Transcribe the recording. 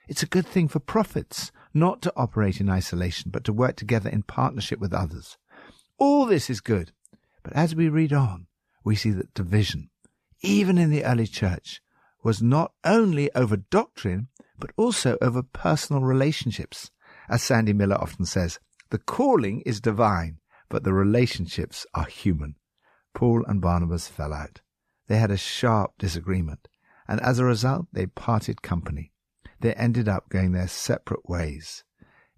it's a good thing for prophets not to operate in isolation, but to work together in partnership with others. All this is good. But as we read on, we see that division, even in the early church, was not only over doctrine, but also over personal relationships. As Sandy Miller often says, the calling is divine, but the relationships are human. Paul and Barnabas fell out. They had a sharp disagreement. And as a result, they parted company. They ended up going their separate ways.